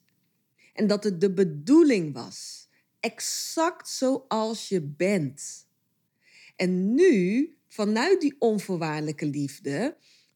En dat het de bedoeling was, exact zoals je bent. En nu, vanuit die onvoorwaardelijke liefde,